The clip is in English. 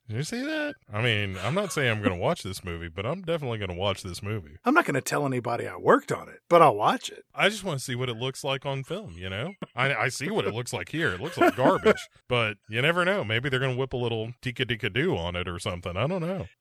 you see that? I mean, I'm not saying I'm gonna watch this movie, but I'm definitely gonna watch this movie. I'm not gonna tell anybody I worked on it, but I'll watch it. I just want to see what it looks like on film. You know, I, I see what it looks like here. It looks like garbage, but you never know. Maybe they're gonna whip a little tika doo on it or something. I don't know.